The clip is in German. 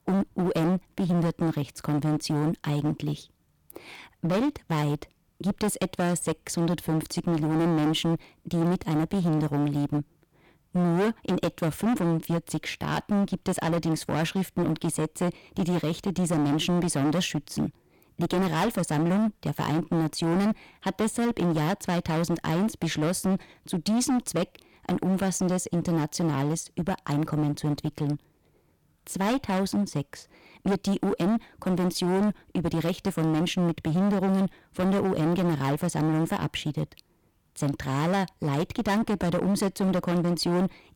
UN-Behindertenrechtskonvention eigentlich? Weltweit gibt es etwa 650 Millionen Menschen, die mit einer Behinderung leben. Nur in etwa 45 Staaten gibt es allerdings Vorschriften und Gesetze, die die Rechte dieser Menschen besonders schützen. Die Generalversammlung der Vereinten Nationen hat deshalb im Jahr 2001 beschlossen, zu diesem Zweck ein umfassendes internationales Übereinkommen zu entwickeln. 2006 wird die UN-Konvention über die Rechte von Menschen mit Behinderungen von der UN-Generalversammlung verabschiedet? Zentraler Leitgedanke bei der Umsetzung der Konvention